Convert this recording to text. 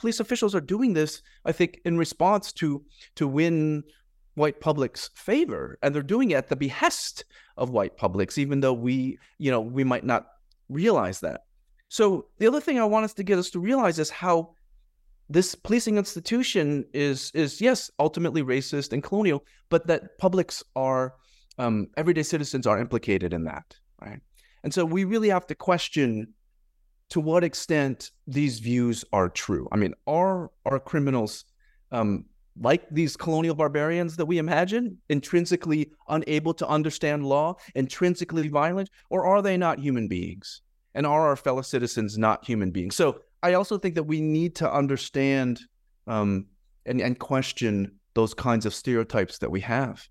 officials are doing this i think in response to to win white publics favor and they're doing it at the behest of white publics even though we you know we might not realize that so the other thing i want us to get us to realize is how this policing institution is is yes ultimately racist and colonial but that publics are um everyday citizens are implicated in that right and so we really have to question to what extent these views are true i mean are are criminals um like these colonial barbarians that we imagine, intrinsically unable to understand law, intrinsically violent, or are they not human beings? And are our fellow citizens not human beings? So I also think that we need to understand um, and, and question those kinds of stereotypes that we have